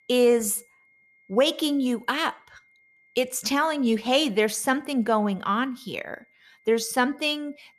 is waking you up. It's telling you, hey, there's something going on here. There's something